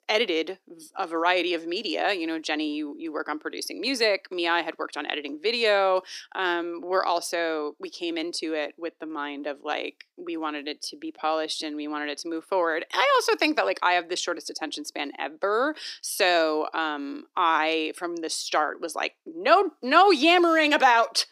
edited a variety of media you know jenny you, you work on producing music mia i had worked on editing video um, we're also we came into it with the mind of like we wanted it to be polished and we wanted it to move forward and i also think that like i have the shortest attention span ever so um, i from the start was like no no yammering about